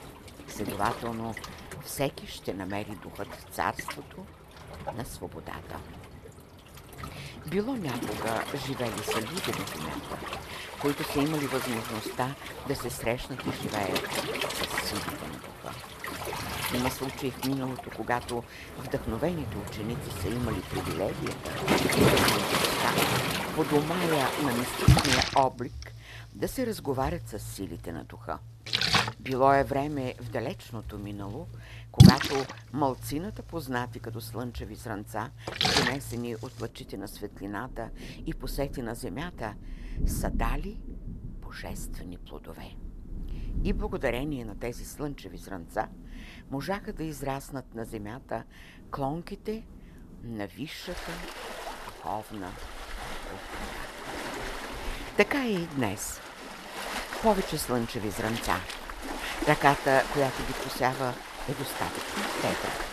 Следователно, всеки ще намери духът в Царството на свободата. Било някога живели са люди на земята, които са имали възможността да се срещнат и живеят с силите на духа. Има случаи в миналото, когато вдъхновените ученици са имали привилегията и възможността по домая на мистичния облик да се разговарят с силите на духа. Било е време в далечното минало, когато малцината познати като слънчеви зранца, донесени от лъчите на светлината и посети на земята, са дали божествени плодове. И благодарение на тези слънчеви зранца, можаха да израснат на земята клонките на висшата духовна култура. Така е и днес. Повече слънчеви зранца. Ръката, която ги посява, е достатъчно щедра.